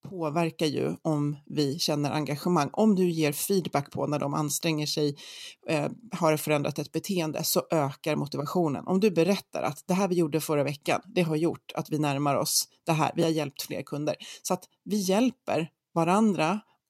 påverkar ju om vi känner engagemang. Om du ger feedback på när de anstränger sig, eh, har förändrat ett beteende så ökar motivationen. Om du berättar att det här vi gjorde förra veckan, det har gjort att vi närmar oss det här, vi har hjälpt fler kunder. Så att vi hjälper varandra